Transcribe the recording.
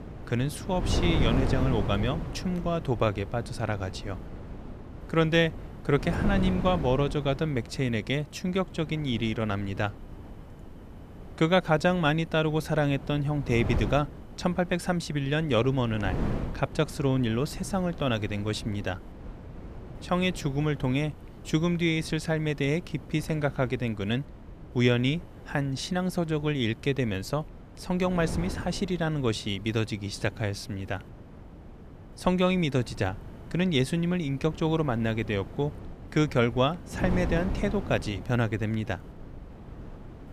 그는 수없이 연회장을 오가며 춤과 도박에 빠져 살아가지요. 그런데 그렇게 하나님과 멀어져 가던 맥체인에게 충격적인 일이 일어납니다. 그가 가장 많이 따르고 사랑했던 형 데이비드가 1831년 여름 어느 날 갑작스러운 일로 세상을 떠나게 된 것입니다. 형의 죽음을 통해 죽음 뒤에 있을 삶에 대해 깊이 생각하게 된 그는 우연히 한 신앙서적을 읽게 되면서 성경 말씀이 사실이라는 것이 믿어지기 시작하였습니다. 성경이 믿어지자 그는 예수님을 인격적으로 만나게 되었고 그 결과 삶에 대한 태도까지 변하게 됩니다.